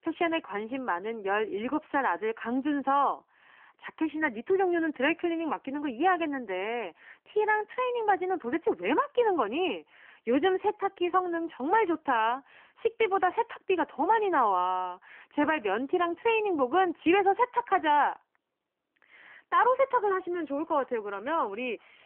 패션에 관심 많은 17살 아들 강준서. 자켓이나 니트 종류는 드라이 클리닝 맡기는 거 이해하겠는데, 티랑 트레이닝 바지는 도대체 왜 맡기는 거니? 요즘 세탁기 성능 정말 좋다. 식비보다 세탁비가 더 많이 나와. 제발 면 티랑 트레이닝복은 집에서 세탁하자. 따로 세탁을 하시면 좋을 것 같아요 그러면 우리